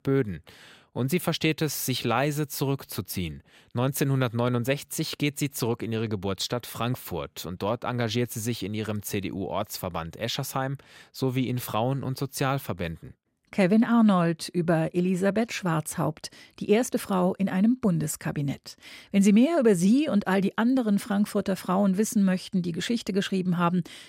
Böden. Und sie versteht es, sich leise zurückzuziehen. 1969 geht sie zurück in ihre Geburtsstadt Frankfurt, und dort engagiert sie sich in ihrem CDU-Ortsverband Eschersheim sowie in Frauen- und Sozialverbänden. Kevin Arnold über Elisabeth Schwarzhaupt, die erste Frau in einem Bundeskabinett. Wenn Sie mehr über Sie und all die anderen Frankfurter Frauen wissen möchten, die Geschichte geschrieben haben,